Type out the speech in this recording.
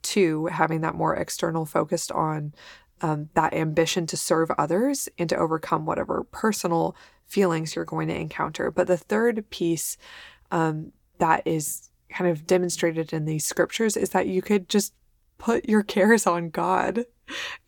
two having that more external focused on um, that ambition to serve others and to overcome whatever personal feelings you're going to encounter. But the third piece um, that is kind of demonstrated in these scriptures is that you could just put your cares on God.